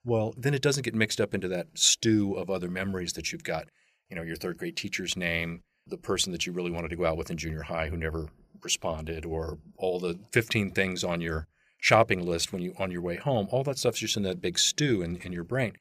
well then it doesn't get mixed up into that stew of other memories that you've got you know your third grade teacher's name the person that you really wanted to go out with in junior high who never responded or all the 15 things on your shopping list when you on your way home, all that stuff's just in that big stew in, in your brain.